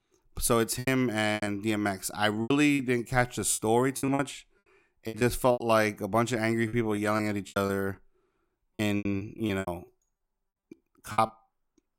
So it's him And DMX I really didn't catch The story too much It just felt like A bunch of angry people Yelling at each other in, you know, cop